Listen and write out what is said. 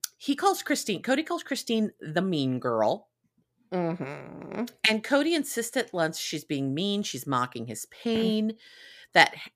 he calls Christine, Cody calls Christine the mean girl. Mm-hmm. And Cody insists at lunch she's being mean, she's mocking his pain. That